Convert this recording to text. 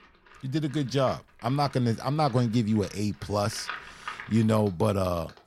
you did a good job i'm not gonna i'm not gonna give you an a plus you know, but uh